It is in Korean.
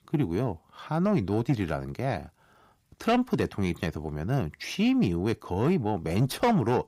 그리고요 하노이 노딜이라는 게. 트럼프 대통령 입장에서 보면 취임 이후에 거의 뭐맨 처음으로